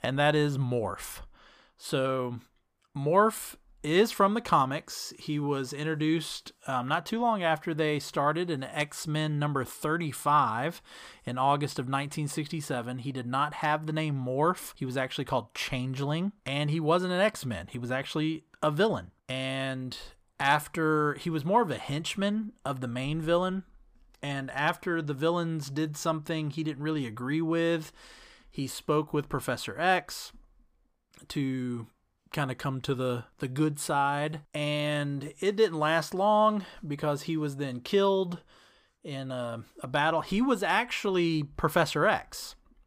and that is morph so morph is from the comics. He was introduced um, not too long after they started in X Men number 35 in August of 1967. He did not have the name Morph. He was actually called Changeling. And he wasn't an X Men. He was actually a villain. And after he was more of a henchman of the main villain. And after the villains did something he didn't really agree with, he spoke with Professor X to kind of come to the the good side and it didn't last long because he was then killed in a, a battle. He was actually Professor X